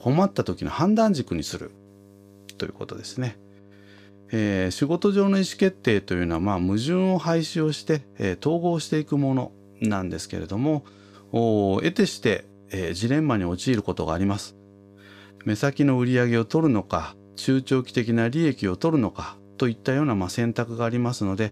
った時の判断軸にする。ということですね。えー、仕事上の意思決定というのは、まあ、矛盾を廃止をして、えー、統合していくものなんですけれども、得てして、えー、ジレンマに陥ることがあります。目先の売り上げを取るのか、中長期的な利益を取るのか、といったようなま選択がありますので